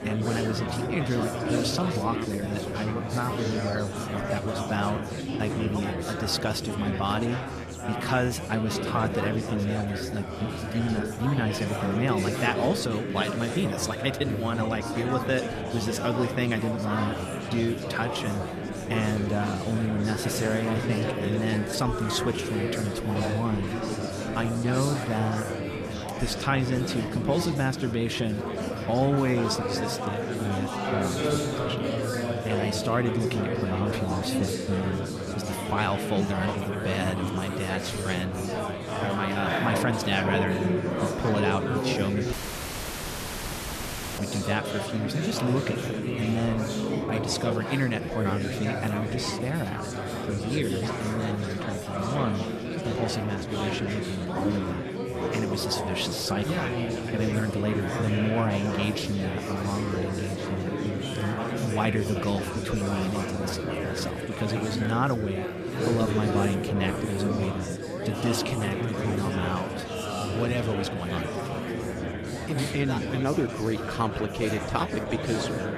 and when i was a teenager like there was some block there that i was not really aware of what that was about like maybe a, a disgust of my body because i was taught that everything male was like d- d- demonized everything male like that also applied to my penis like i didn't want to like deal with it it was this ugly thing i didn't want to do touch and and uh, only when necessary i think and then something switched when i turned 21 i know that this ties into compulsive masturbation Always existed with pornography addiction, and I started looking at pornography when I was fifteen. It was the file folder under the bed of my dad's friend, and he, or my, uh, my friend's dad rather, and we, he'd pull it out and he'd show me pictures, would do that for a few years. I would just look at them, and then I discovered internet pornography, and I would just stare at it for years. And then when I turned twenty one, compulsive masturbation became part of that, and it was this vicious cycle. And I learned later: the more I engaged in that, the longer I engaged in it, the, the wider the gulf between me and intimacy with myself. Because it was not a way to love my body and connect; it was a way to, to disconnect and to numb out mm-hmm. whatever was going on at the time. Yeah. And, and another great, complicated topic because